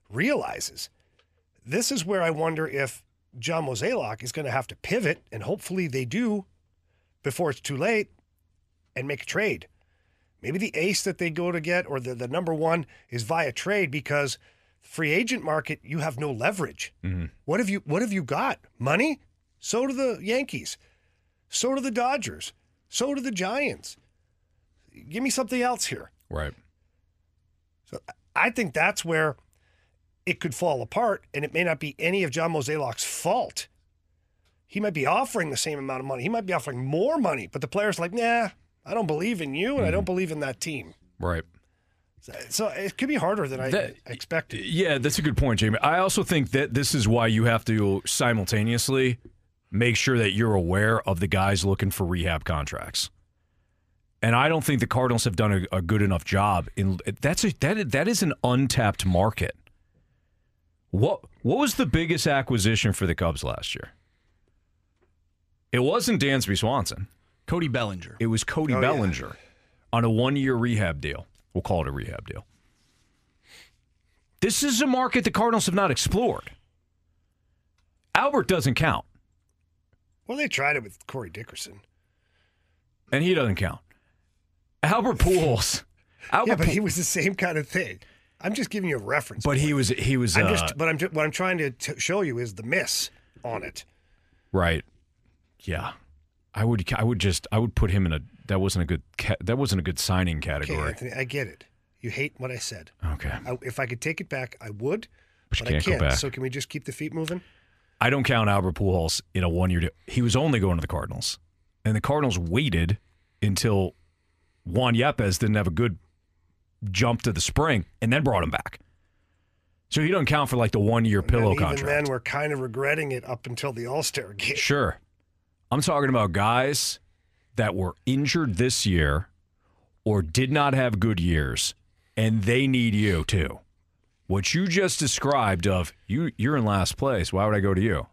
realizes. This is where I wonder if John Mozeliak is going to have to pivot, and hopefully they do before it's too late, and make a trade. Maybe the ace that they go to get or the, the number one is via trade because free agent market, you have no leverage. Mm-hmm. What have you what have you got? Money? So do the Yankees. So do the Dodgers. So do the Giants. Give me something else here. Right. So I think that's where it could fall apart. And it may not be any of John Mozaloc's fault. He might be offering the same amount of money. He might be offering more money, but the player's like, nah. I don't believe in you and mm-hmm. I don't believe in that team. Right. So it could be harder than that, I expected. Yeah, that's a good point, Jamie. I also think that this is why you have to simultaneously make sure that you're aware of the guys looking for rehab contracts. And I don't think the Cardinals have done a, a good enough job in that's a that, that is an untapped market. What what was the biggest acquisition for the Cubs last year? It wasn't Dansby Swanson. Cody Bellinger. It was Cody oh, Bellinger yeah. on a one year rehab deal. We'll call it a rehab deal. This is a market the Cardinals have not explored. Albert doesn't count. Well, they tried it with Corey Dickerson. And he doesn't count. Albert Pools. Albert yeah, but Pools. he was the same kind of thing. I'm just giving you a reference. But point. he was. He was I'm uh, just, but I'm, what I'm trying to show you is the miss on it. Right. Yeah. I would, I would just, I would put him in a. That wasn't a good, that wasn't a good signing category. Okay, Anthony, I get it. You hate what I said. Okay. I, if I could take it back, I would. But, you but can't I can't. Go back. So can we just keep the feet moving? I don't count Albert Pujols in a one year. Do- he was only going to the Cardinals, and the Cardinals waited until Juan Yepes didn't have a good jump to the spring, and then brought him back. So he don't count for like the one year well, pillow contract. And then we're kind of regretting it up until the All Star game. Sure. I'm talking about guys that were injured this year or did not have good years and they need you too. What you just described of you you're in last place, why would I go to you?